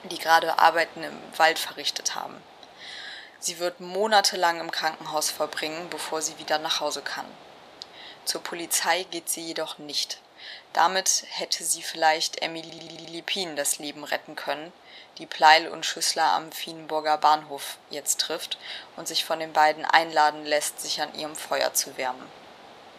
die gerade Arbeiten im Wald verrichtet haben. Sie wird monatelang im Krankenhaus verbringen, bevor sie wieder nach Hause kann. Zur Polizei geht sie jedoch nicht. Damit hätte sie vielleicht Emilie Pien das Leben retten können, die Pleil und Schüssler am Fienenburger Bahnhof jetzt trifft und sich von den beiden einladen lässt, sich an ihrem Feuer zu wärmen.